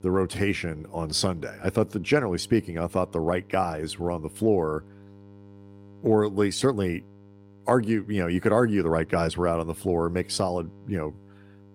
the rotation on Sunday. I thought that generally speaking, I thought the right guys were on the floor, or at least certainly argue, you know, you could argue the right guys were out on the floor, make solid, you know,